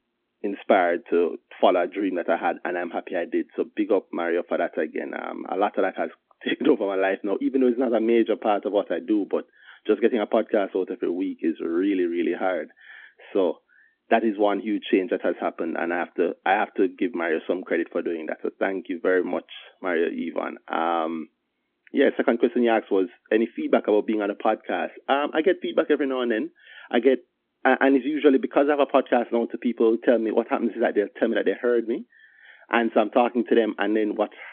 inspired to follow a dream that i had and i'm happy i did so big up mario for that again um, a lot of that has taken over my life now even though it's not a major part of what i do but just getting a podcast out every week is really really hard so that is one huge change that has happened and i have to i have to give mario some credit for doing that so thank you very much mario ivan yeah, second question you asked was any feedback about being on a podcast? Um, I get feedback every now and then. I get, and it's usually because I have a podcast now, to people tell me what happens is that they tell me that they heard me. And so I'm talking to them, and then what